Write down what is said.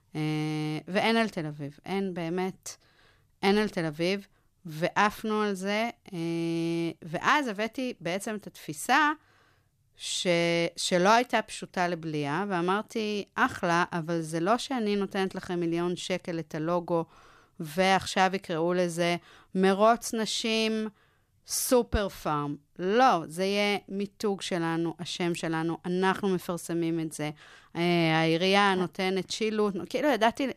ואין על תל אביב, אין באמת, אין על תל אביב, ועפנו על זה, uh, ואז הבאתי בעצם את התפיסה ש... שלא הייתה פשוטה לבליעה, ואמרתי, אחלה, אבל זה לא שאני נותנת לכם מיליון שקל את הלוגו, ועכשיו יקראו לזה מרוץ נשים. סופר פארם, לא, זה יהיה מיתוג שלנו, השם שלנו, אנחנו מפרסמים את זה. העירייה נותנת שילוט, כאילו ידעתי